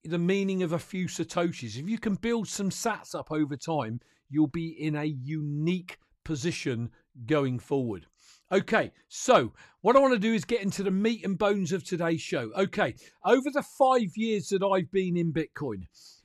the meaning of a few satoshis. If you can build some sats up over time, you'll be in a unique position going forward. Okay, so what I want to do is get into the meat and bones of today's show. Okay, over the five years that I've been in Bitcoin,